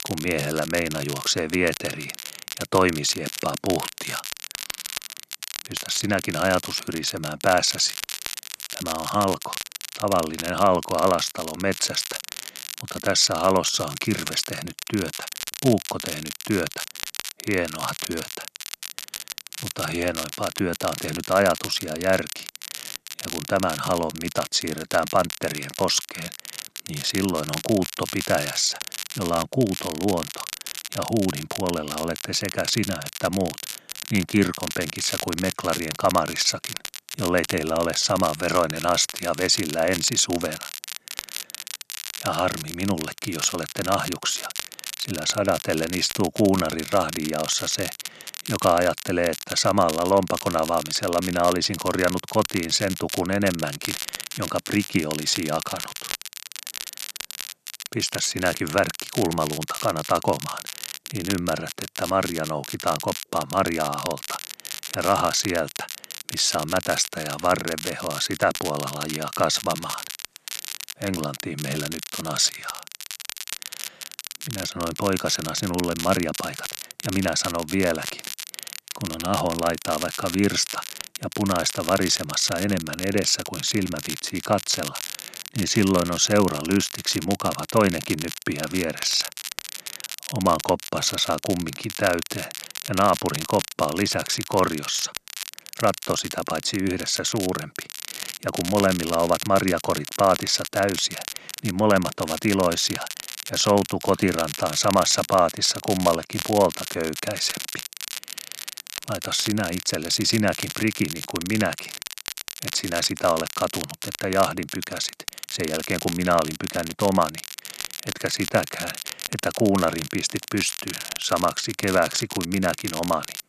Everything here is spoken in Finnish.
kun miehellä meina juoksee vieteriin. Ja toimisiepa puhtia. Pistä sinäkin ajatus yrisemään päässäsi. Tämä on halko, tavallinen halko alastalon metsästä, mutta tässä halossa on kirves tehnyt työtä, puukko tehnyt työtä, hienoa työtä. Mutta hienoimpaa työtä on tehnyt ajatus ja järki, ja kun tämän halon mitat siirretään panterien poskeen, niin silloin on kuutto pitäjässä, jolla on kuuton luonto ja huudin puolella olette sekä sinä että muut, niin kirkonpenkissä kuin meklarien kamarissakin, jolle teillä ole sama veroinen astia vesillä ensi suvena. Ja harmi minullekin, jos olette ahjuksia. sillä sadatellen istuu kuunarin rahdijaossa se, joka ajattelee, että samalla lompakon avaamisella minä olisin korjannut kotiin sen tukun enemmänkin, jonka priki olisi jakanut pistä sinäkin värkki kulmaluun takana takomaan, niin ymmärrät, että marja noukitaan koppaa marjaaholta ja raha sieltä, missä on mätästä ja varrevehoa sitä puolella lajia kasvamaan. Englantiin meillä nyt on asiaa. Minä sanoin poikasena sinulle marjapaikat ja minä sanon vieläkin. Kun on ahon laitaa vaikka virsta ja punaista varisemassa enemmän edessä kuin silmä katsella, niin silloin on seura lystiksi mukava toinenkin nyppiä vieressä. Oman koppassa saa kumminkin täyteen ja naapurin koppa on lisäksi korjossa. Rattosi sitä paitsi yhdessä suurempi. Ja kun molemmilla ovat marjakorit paatissa täysiä, niin molemmat ovat iloisia ja soutu kotirantaan samassa paatissa kummallekin puolta köykäisempi. Laita sinä itsellesi sinäkin prikini kuin minäkin et sinä sitä ole katunut, että jahdin pykäsit sen jälkeen, kun minä olin pykännyt omani. Etkä sitäkään, että kuunarin pistit pystyyn samaksi keväksi kuin minäkin omani.